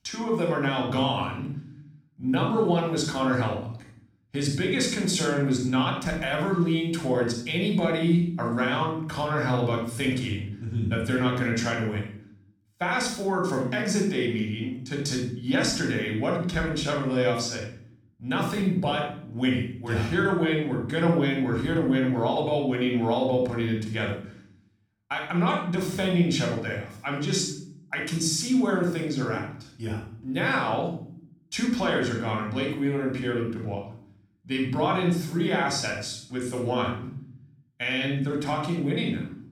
two of them are now gone? number one was connor hellebuck. his biggest concern was not to ever lean towards anybody around connor hellebuck thinking mm-hmm. that they're not going to try to win. fast forward from exit day meeting to, to yesterday, what did kevin Chevrolet off say? nothing but winning. we're yeah. here to win. we're going to win. we're here to win. we're all about winning. we're all about putting it together. I'm not defending day off. I'm just I can see where things are at. Yeah. Now, two players are gone, and Blake Wheeler and Pierre Luc Dubois. They've brought in three assets with the one, and they're talking winning now.